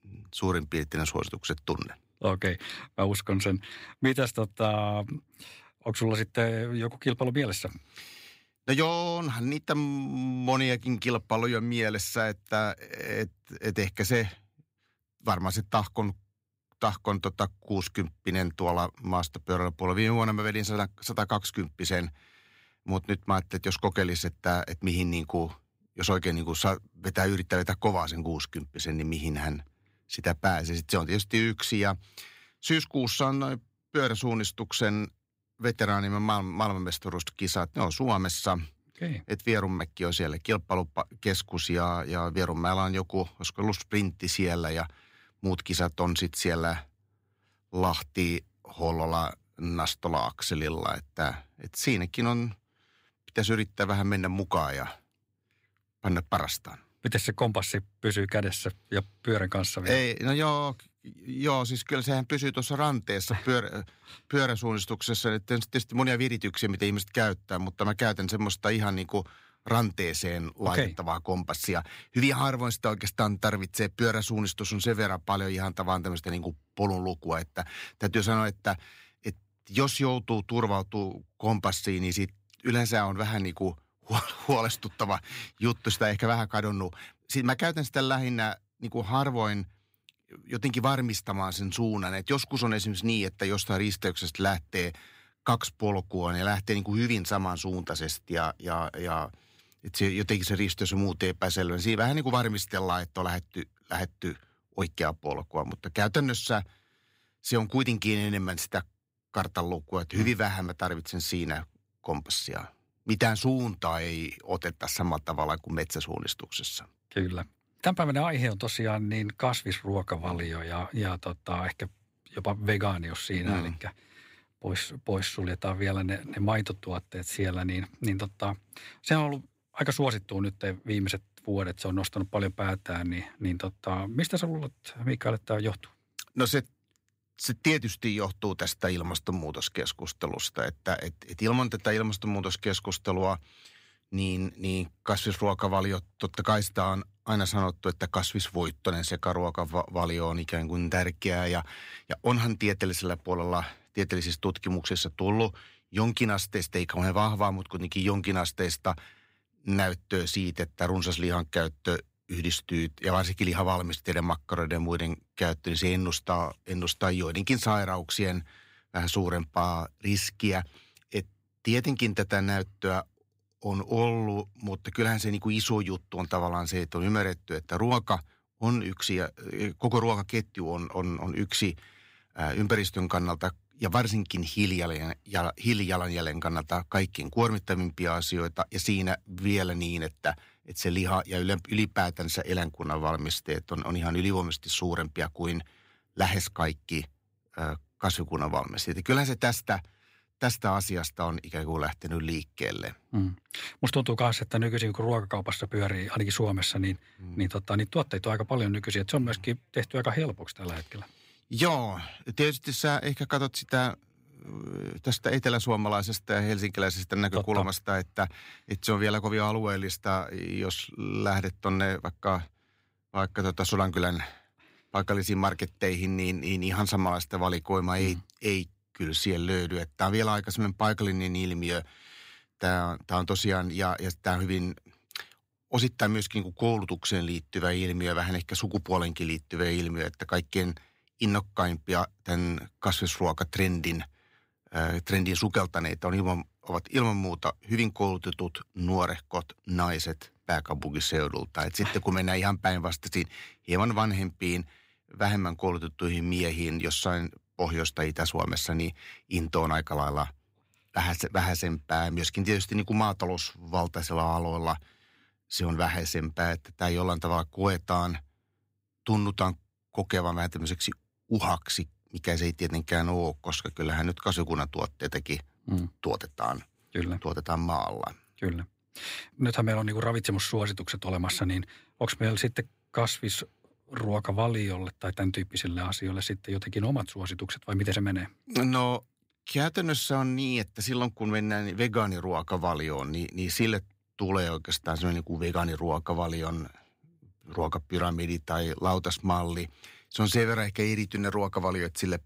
suurin piirtein suositukset tunne. Okei, okay, mä uskon sen. Mitäs tota, onko sulla sitten joku kilpailu mielessä? No joo, onhan niitä moniakin kilpailuja mielessä, että et, et ehkä se varmaan se tahkon, tahkon tota, 60 tuolla maastopyörällä puolella. Viime vuonna mä vedin 120 mutta nyt mä ajattelin, et jos kokeilis, että jos kokeilisi, että, mihin niinku, jos oikein niinku vetää, yrittää vetää kovaa sen 60 sen, niin mihin hän, sitä pääsee, sitten se on tietysti yksi ja syyskuussa on noin pyöräsuunnistuksen veteraanimen maailman, maailmanmestaruustokisat, ne on Suomessa, okay. et Vierummekki on siellä kilpailukeskus ja, ja Vierummeella on joku, olisiko ollut sprintti siellä ja muut kisat on sitten siellä Lahti, Hollola, Nastola, Akselilla, että et siinäkin on, pitäisi yrittää vähän mennä mukaan ja panna parastaan. Miten se kompassi pysyy kädessä ja pyörän kanssa vielä? Ei, no joo, joo, siis kyllä sehän pysyy tuossa ranteessa pyör- pyöräsuunnistuksessa. sitten monia virityksiä, mitä ihmiset käyttää, mutta mä käytän semmoista ihan niin kuin ranteeseen Okei. laitettavaa kompassia. Hyvin harvoin sitä oikeastaan tarvitsee. Pyöräsuunnistus on sen verran paljon ihan tavallaan tämmöistä niin kuin polun lukua, että täytyy sanoa, että, että jos joutuu turvautumaan kompassiin, niin yleensä on vähän niin kuin, huolestuttava juttu, sitä ehkä vähän kadonnut. Siitä mä käytän sitä lähinnä niin kuin harvoin jotenkin varmistamaan sen suunnan. Et joskus on esimerkiksi niin, että jostain risteyksestä lähtee kaksi polkua, ja niin lähtee niin kuin hyvin samansuuntaisesti ja, ja, ja et se, jotenkin se risteys on muuten Siinä vähän niin kuin varmistellaan, että on lähetty, lähetty oikea polkua, mutta käytännössä se on kuitenkin enemmän sitä kartan lukua, että hyvin vähän mä tarvitsen siinä kompassia mitään suuntaa ei oteta samalla tavalla kuin metsäsuunnistuksessa. Kyllä. Tämän aihe on tosiaan niin kasvisruokavalio ja, ja tota, ehkä jopa on siinä, mm. eli pois, pois vielä ne, ne, maitotuotteet siellä. Niin, niin tota, se on ollut aika suosittu nyt viimeiset vuodet, se on nostanut paljon päätään, niin, niin tota, mistä sä luulet, Mikael, tämä johtuu? No se se tietysti johtuu tästä ilmastonmuutoskeskustelusta, että et, et ilman tätä ilmastonmuutoskeskustelua, niin, niin kasvisruokavalio, totta kai sitä on aina sanottu, että kasvisvoittoinen sekä ruokavalio on ikään kuin tärkeää. Ja, ja, onhan tieteellisellä puolella, tieteellisissä tutkimuksissa tullut jonkin asteista, ei kauhean vahvaa, mutta kuitenkin jonkin asteista näyttöä siitä, että runsaslihan käyttö Yhdistyy, ja varsinkin lihavalmisteiden, makkaroiden ja muiden käyttö, niin se ennustaa, ennustaa joidenkin sairauksien vähän suurempaa riskiä. Et tietenkin tätä näyttöä on ollut, mutta kyllähän se niinku iso juttu on tavallaan se, että on ymmärretty, että ruoka on yksi, ja koko ruokaketju on, on, on, yksi ympäristön kannalta ja varsinkin hiilijalanjäljen hill-jalan, kannalta kaikkien kuormittavimpia asioita, ja siinä vielä niin, että että se liha ja ylipäätänsä eläinkunnan valmisteet on, on ihan ylivoimaisesti suurempia kuin lähes kaikki ö, kasvikunnan valmisteet. kyllä se tästä, tästä asiasta on ikään kuin lähtenyt liikkeelle. Minusta mm. tuntuu myös, että nykyisin kun ruokakaupassa pyörii, ainakin Suomessa, niin, mm. niin tota, tuotteita on aika paljon nykyisiä. Että se on myöskin tehty aika helpoksi tällä hetkellä. Joo, tietysti sä ehkä katot sitä tästä eteläsuomalaisesta ja helsinkiläisestä Totta. näkökulmasta, että, että se on vielä kovin alueellista, jos lähdet tonne vaikka, vaikka tota Sodankylän paikallisiin marketteihin, niin, niin ihan samanlaista valikoima mm. ei, ei, kyllä siellä löydy. Tämä on vielä aika paikallinen ilmiö. Tämä, tämä on, tosiaan, ja, ja tämä on hyvin osittain myöskin koulutukseen liittyvä ilmiö, vähän ehkä sukupuolenkin liittyvä ilmiö, että kaikkein innokkaimpia tämän kasvisruokatrendin trendin trendiin sukeltaneita on ovat ilman muuta hyvin koulutetut nuorehkot naiset pääkaupunkiseudulta. Et sitten kun mennään ihan päinvastaisiin hieman vanhempiin, vähemmän koulutettuihin miehiin jossain Pohjois- tai Itä-Suomessa, niin into on aika lailla vähäisempää. Myöskin tietysti niin maatalousvaltaisella aloilla se on vähäisempää, että tämä jollain tavalla koetaan, tunnutaan kokevan vähän uhaksi mikä se ei tietenkään ole, koska kyllähän nyt kasvukunnan tuotteetkin mm. tuotetaan, tuotetaan, maalla. Kyllä. Nythän meillä on ravitsemussuositukset olemassa, niin onko meillä sitten kasvisruokavaliolle tai tämän tyyppisille asioille sitten jotenkin omat suositukset vai miten se menee? No käytännössä on niin, että silloin kun mennään vegaaniruokavalioon, niin, niin sille tulee oikeastaan sellainen niin kuin vegaaniruokavalion ruokapyramidi tai lautasmalli, se on sen verran ehkä erityinen ruokavalio, että sille